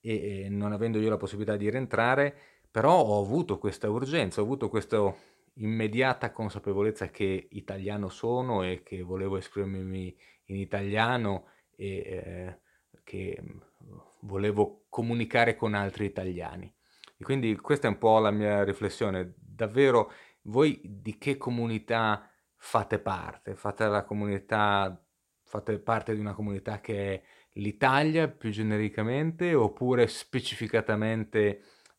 e, e non avendo io la possibilità di rientrare, però ho avuto questa urgenza, ho avuto questo immediata consapevolezza che italiano sono e che volevo esprimermi in italiano e eh, che volevo comunicare con altri italiani. E quindi questa è un po' la mia riflessione. Davvero voi di che comunità fate parte? Fate, la comunità, fate parte di una comunità che è l'Italia più genericamente oppure specificatamente...